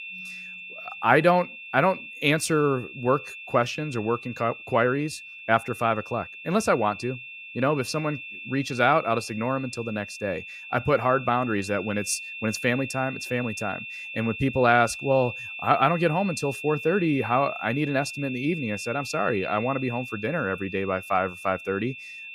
I don't I don't answer work questions or work inquiries after five o'clock unless I want to. You know, if someone reaches out, I'll just ignore them until the next day. I put hard boundaries that when it's when it's family time, it's family time. And when people ask, well, I, I don't get home until four thirty. How I need an estimate in the evening. I said, I'm sorry. I want to be home for dinner every day by five or five thirty.